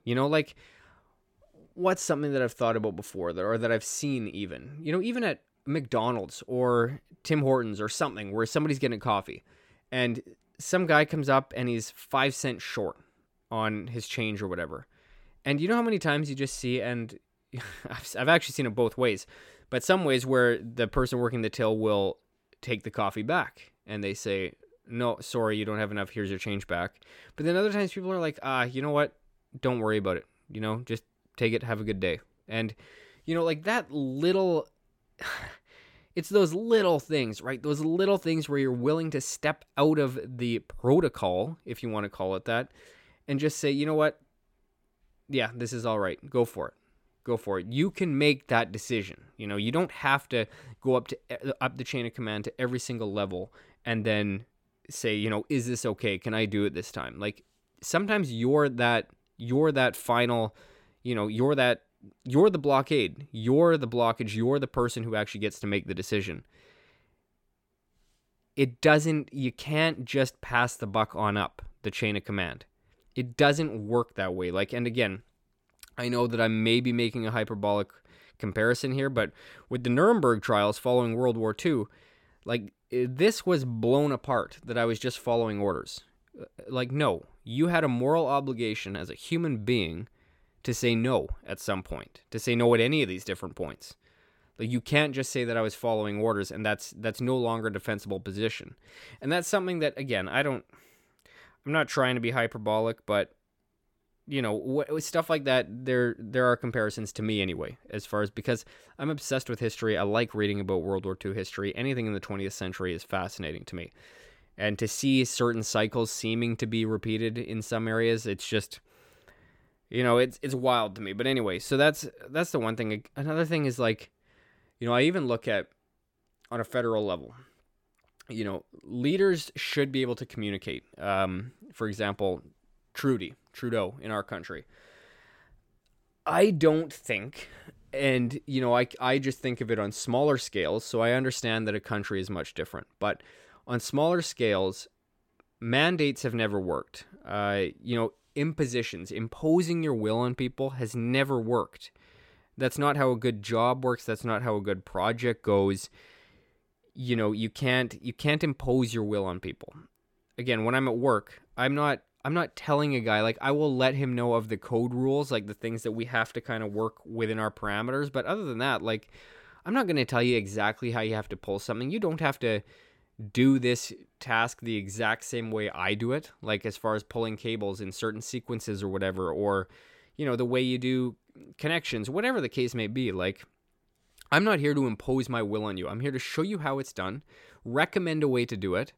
You know, like what's something that I've thought about before that or that I've seen even? You know, even at McDonald's or Tim Hortons or something where somebody's getting coffee and some guy comes up and he's five cents short on his change or whatever and you know how many times you just see and i've actually seen it both ways but some ways where the person working the till will take the coffee back and they say no sorry you don't have enough here's your change back but then other times people are like ah you know what don't worry about it you know just take it have a good day and you know like that little it's those little things right those little things where you're willing to step out of the protocol if you want to call it that and just say you know what yeah, this is all right. Go for it. Go for it. You can make that decision. You know, you don't have to go up to up the chain of command to every single level and then say, you know, is this okay? Can I do it this time? Like sometimes you're that you're that final, you know, you're that you're the blockade. You're the blockage. You're the person who actually gets to make the decision. It doesn't you can't just pass the buck on up the chain of command it doesn't work that way like and again i know that i may be making a hyperbolic comparison here but with the nuremberg trials following world war ii like this was blown apart that i was just following orders like no you had a moral obligation as a human being to say no at some point to say no at any of these different points like you can't just say that i was following orders and that's that's no longer a defensible position and that's something that again i don't I'm not trying to be hyperbolic, but you know, with stuff like that, there there are comparisons to me anyway. As far as because I'm obsessed with history, I like reading about World War II history. Anything in the 20th century is fascinating to me, and to see certain cycles seeming to be repeated in some areas, it's just you know, it's it's wild to me. But anyway, so that's that's the one thing. Another thing is like, you know, I even look at on a federal level. You know, leaders should be able to communicate. Um, for example, Trudy, Trudeau in our country. I don't think, and, you know, I, I just think of it on smaller scales. So I understand that a country is much different, but on smaller scales, mandates have never worked. Uh, you know, impositions, imposing your will on people has never worked. That's not how a good job works. That's not how a good project goes you know you can't you can't impose your will on people again when i'm at work i'm not i'm not telling a guy like i will let him know of the code rules like the things that we have to kind of work within our parameters but other than that like i'm not going to tell you exactly how you have to pull something you don't have to do this task the exact same way i do it like as far as pulling cables in certain sequences or whatever or you know the way you do connections whatever the case may be like I'm not here to impose my will on you. I'm here to show you how it's done, recommend a way to do it,